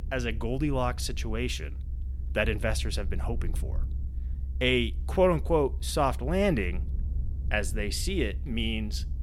as a Goldilocks situation that investors have been hoping for. A quote unquote soft landing, as they see it, means